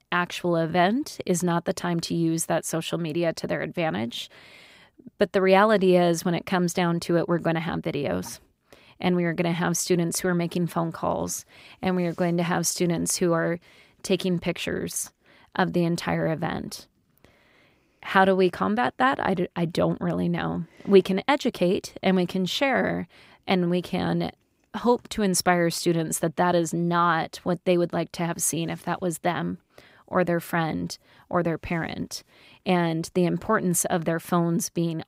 actual event, is not the time to use that social media to their advantage. But the reality is, when it comes down to it, we're going to have videos, and we are going to have students who are making phone calls, and we are going to have students who are taking pictures of the entire event. How do we combat that? I, do, I don't really know. We can educate and we can share and we can hope to inspire students that that is not what they would like to have seen if that was them or their friend or their parent. And the importance of their phones being